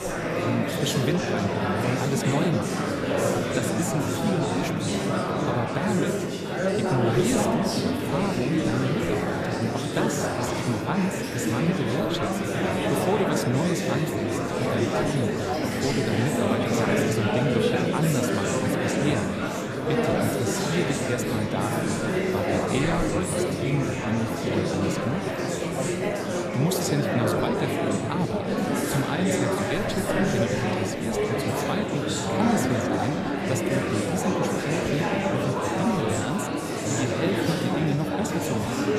Wollen frischen Wind reinbringen, wollen alles neu machen. Das ist ein cooler Anspruch. Aber damit Ignorierst du die Erfahrung deiner Mitarbeiter, und auch das, diese Ignoranz, ist mangelnde Wertschätzung. Bevor du was Neues anfängst mit deinem Team, oder bevor du deinem Mitarbeiter sagst, er soll Dinge doch bitte anders machen als bisher, bitte interessiere dich erstmal dafür, warum er oder das Team die Dinge vorher anders gemacht haben. Du musst es ja nicht genauso weiterführen, aber zum einen zeigst du Wertschätzung, wenn du dich interessierst, und zum zweiten kann es ja sein, dass du in diesen Gesprächen noch ein paar Dinge lernst, die dir helfen, die Dinge noch besser zu machen.